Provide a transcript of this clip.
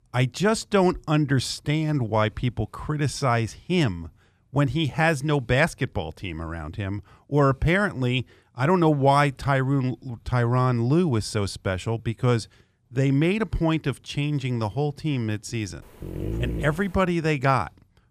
i just don't understand why people criticize him when he has no basketball team around him or apparently i don't know why tyron tyron lu was so special because they made a point of changing the whole team mid-season, and everybody they got